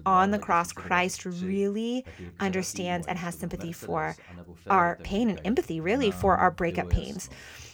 on the cross Christ really understands and has sympathy for our pain and empathy really for our breakup pains.